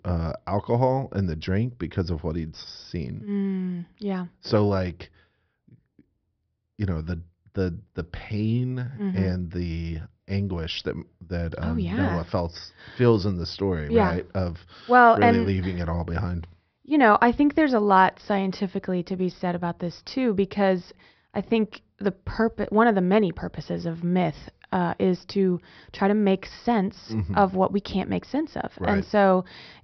uh alcohol and the drink because of what he'd seen. Mm, yeah. So like you know the the, the pain mm-hmm. and the anguish that that um, oh, yeah. Noah felt, feels in the story, yeah. right? Of well, really and, leaving it all behind. You know, I think there's a lot scientifically to be said about this too, because I think the purpose, one of the many purposes of myth, uh, is to try to make sense mm-hmm. of what we can't make sense of. Right. And so,